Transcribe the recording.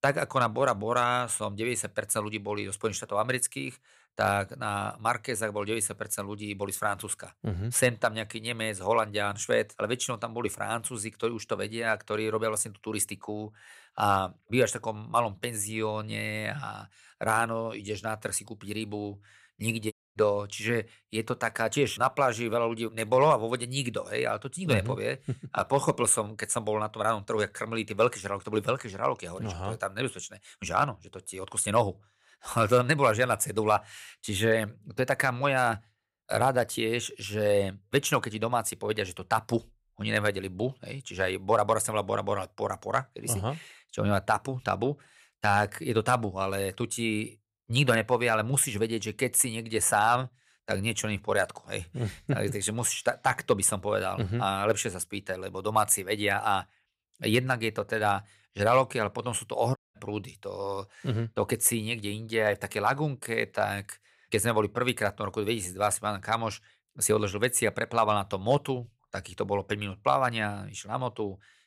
Tak ako na Bora Bora som 90% ľudí boli do Spojených štátov amerických, tak na Markézach bol 90% ľudí, boli z Francúzska. Uh-huh. Sem tam nejaký Nemec, Holandian, Švéd, ale väčšinou tam boli Francúzi, ktorí už to vedia a ktorí robia vlastne tú turistiku. A bývaš v takom malom penzióne a ráno ideš na trh si kúpiť rybu, nikde nikto. Čiže je to taká tiež na pláži veľa ľudí nebolo a vo vode nikto, ale to ti uh-huh. povie. A pochopil som, keď som bol na tom ránom trhu, ak krmili tie veľké žraloky, to boli veľké žraloky, že uh-huh. tam nedostatečné. Žáno, že to ti odkosne nohu. Ale to tam nebola žiadna cedula, čiže to je taká moja rada tiež, že väčšinou, keď ti domáci povedia, že to tapu, oni nevedeli bu, hej? čiže aj bora, bora sa volá bora, bora, pora pora, bora, čiže oni tapu, tabu, tak je to tabu, ale tu ti nikto nepovie, ale musíš vedieť, že keď si niekde sám, tak niečo nie je v poriadku, hej? Mm-hmm. takže musíš, ta, tak to by som povedal a lepšie sa spýtaj, lebo domáci vedia a Jednak je to teda žraloky, ale potom sú to ohromné prúdy. To, uh-huh. to keď si niekde inde aj v také lagunke, tak keď sme boli prvýkrát v roku 2002, si pán Kamoš si odložil veci a preplával na to motu, takých to bolo 5 minút plávania, išiel na motu,